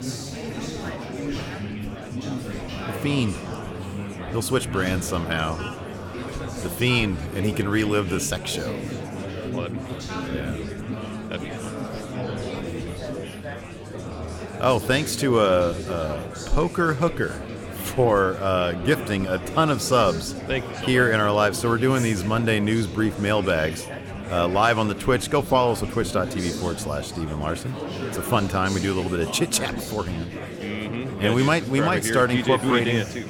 The Fiend. He'll switch brands somehow. The Fiend, and he can relive the sex show. Oh, that'd be fun. Yeah. That'd be fun. Oh, thanks to a, a poker hooker. For uh, gifting a ton of subs, Thank you so Here much. in our lives. so we're doing these Monday news brief mailbags uh, live on the Twitch. Go follow us at twitch.tv forward slash Steven Larson. It's a fun time. We do a little bit of chit chat beforehand, mm-hmm. and yeah, we might we might start PJ incorporating too.